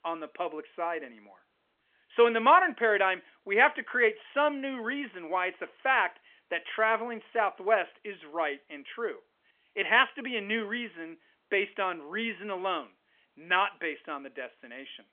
on the public side anymore. So, in the modern paradigm, we have to create some new reason why it's a fact that traveling southwest is right and true. It has to be a new reason based on reason alone, not based on the destination.